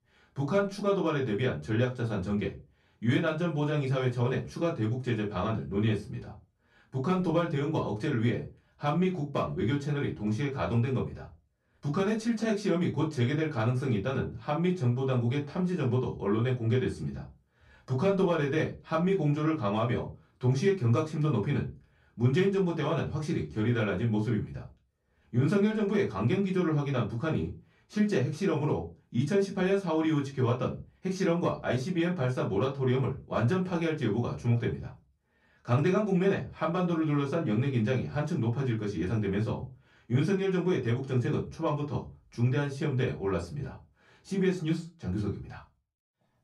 북한 추가 도발에 대비한 전략자산 전개, 유엔 안전보장이사회 차원의 추가 대북 제재 방안을 논의했습니다. 북한 도발 대응과 억제를 위해 한미 국방 외교 채널이 동시에 가동된 겁니다. 북한의 7차 핵실험이 곧 재개될 가능성이 있다는 한미 정보 당국의 탐지 정보도 언론에 공개됐습니다. 북한 도발에 대해 한미 공조를 강화하며 동시에 경각심도 높이는 문재인 정부 때와는 확실히 결이 달라진 모습입니다. 윤석열 정부의 강경 기조를 확인한 북한이 실제 핵실험으로 2018년 4월 이후 지켜왔던 핵실험과 ICBM 발사 모라토리엄을 완전 파괴할지 여부가 주목됩니다. 강대강 국면에 한반도를 둘러싼 영내 긴장이 한층 높아질 것이 예상되면서 윤석열 정부의 대북 정책은 초반부터 중대한 시험대에 올랐습니다. CBS 뉴스 장규석입니다.